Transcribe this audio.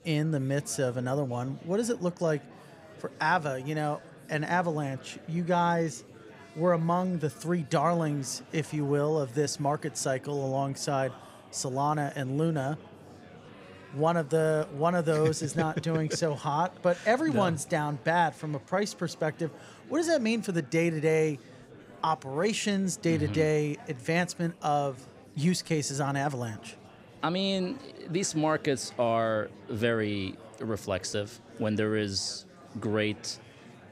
in the midst of another one. What does it look like for Ava? You know, and Avalanche, you guys were among the three darlings, if you will, of this market cycle alongside Solana and Luna. One of the one of those is not doing so hot, but everyone's no. down bad from a price perspective. What does that mean for the day-to-day operations, day-to-day mm-hmm. advancement of use cases on Avalanche? I mean, these markets are very reflexive. When there is great